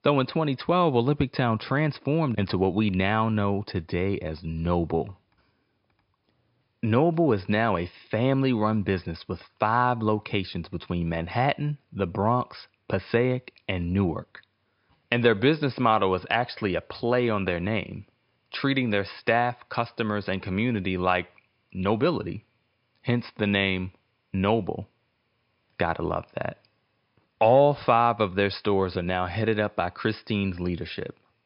though in 2012 olympic town transformed into what we now know today as noble noble is now a family-run business with five locations between manhattan the bronx passaic and newark. and their business model was actually a play on their name treating their staff customers and community like. Nobility, hence the name Noble. Gotta love that. All five of their stores are now headed up by Christine's leadership,